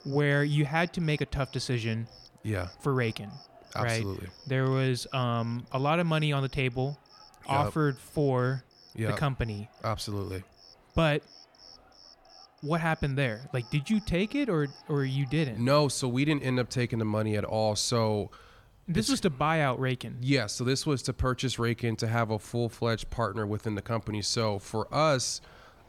where you had to make a tough decision yeah for reichen Absolutely, right? there was um a lot of money on the table offered yep. for yep. the company, absolutely, but what happened there? like did you take it or or you didn't? No, so we didn't end up taking the money at all. so this, this was to buy out rakin yeah, so this was to purchase rakin to have a full fledged partner within the company, so for us.